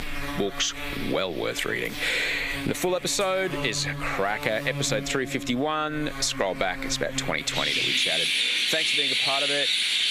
books well worth reading. The full episode is a cracker. Episode three fifty one. Scroll back. It's about twenty twenty that we chatted. Thanks for being a part of it.